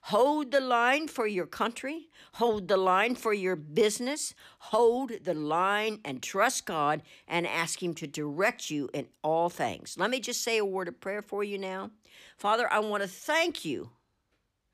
Hold the line for your country. Hold the line for your business. Hold the line and trust God and ask Him to direct you in all things. Let me just say a word of prayer for you now. Father, I want to thank you